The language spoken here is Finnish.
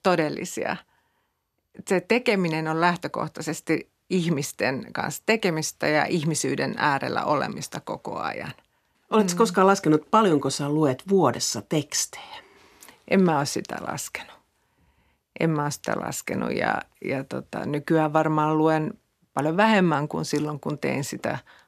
todellisia. Se tekeminen on lähtökohtaisesti ihmisten kanssa tekemistä ja ihmisyyden äärellä olemista koko ajan. Oletko koskaan laskenut, paljonko sä luet vuodessa tekstejä? En mä ole sitä laskenut. En mä ole sitä laskenut ja, ja tota, nykyään varmaan luen paljon vähemmän kuin silloin, kun tein sitä